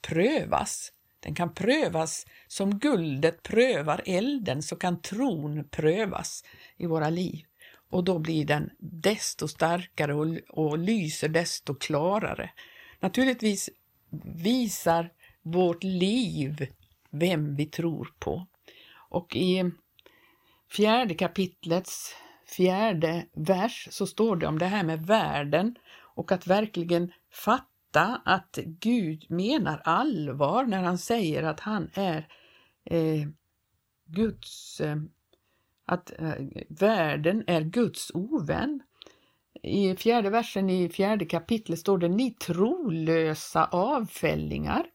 prövas. Den kan prövas som guldet prövar elden så kan tron prövas i våra liv. Och då blir den desto starkare och, och lyser desto klarare. Naturligtvis visar vårt liv vem vi tror på. Och i fjärde kapitlets fjärde vers så står det om det här med världen och att verkligen fatta att Gud menar allvar när han säger att han är eh, Guds, eh, att eh, världen är Guds ovän. I fjärde versen i fjärde kapitlet står det Ni trolösa avfällingar.